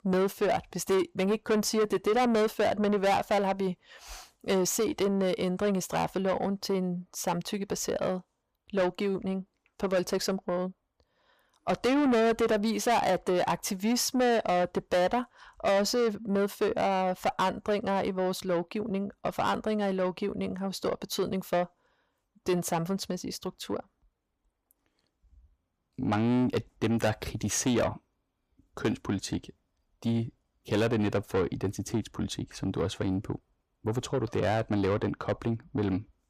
medført. hvis det, Man kan ikke kun sige, at det er det, der har medført, men i hvert fald har vi set en ændring i straffeloven til en samtykkebaseret lovgivning på voldtægtsområdet. Og det er jo noget af det, der viser, at aktivisme og debatter også medfører forandringer i vores lovgivning, og forandringer i lovgivningen har jo stor betydning for den samfundsmæssige struktur. Mange af dem, der kritiserer kønspolitik, de kalder det netop for identitetspolitik, som du også var inde på. Hvorfor tror du, det er, at man laver den kobling mellem